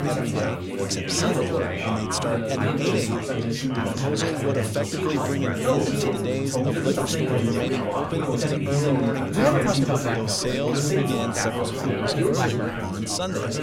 every day, except Sunday, when they'd start at 8 a.m. The proposal would effectively bring an end to the days of liquor stores remaining open into the early morning hours, though sales would begin. Several hours earlier on Sundays.